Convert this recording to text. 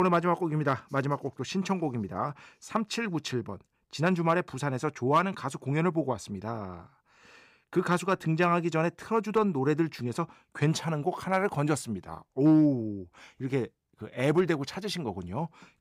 오늘 마지막 곡입니다 마지막 곡도 신청곡입니다 3797번 지난 주말에 부산에서 좋아하는 가수 공연을 보고 왔습니다 그 가수가 등장하기 전에 틀어주던 노래들 중에서 괜찮은 곡 하나를 건졌습니다 오 이렇게 그 앱을 대고 찾으신 거군요